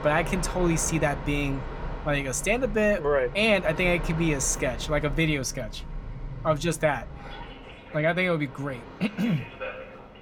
but i can totally see that being like a stand up bit right and i think it could be a sketch like a video sketch of just that like i think it would be great